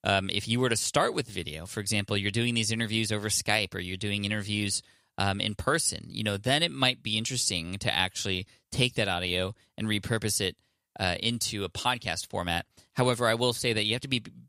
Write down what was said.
um, if you were to start with video for example you're doing these interviews over skype or you're doing interviews um, in person you know then it might be interesting to actually take that audio and repurpose it uh, into a podcast format. However, I will say that you have to be